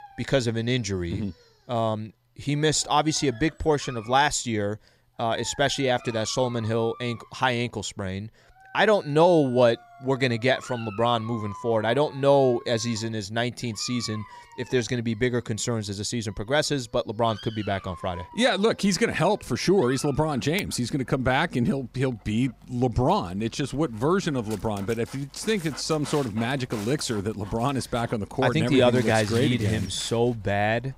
because of an injury. Mm-hmm. Um, he missed obviously a big portion of last year, uh, especially after that Solomon Hill ankle, high ankle sprain. I don't know what we're gonna get from LeBron moving forward. I don't know, as he's in his nineteenth season, if there's gonna be bigger concerns as the season progresses. But LeBron could be back on Friday. Yeah, look, he's gonna help for sure. He's LeBron James. He's gonna come back, and he'll he'll be LeBron. It's just what version of LeBron. But if you think it's some sort of magic elixir that LeBron is back on the court, I think the other guys need him so bad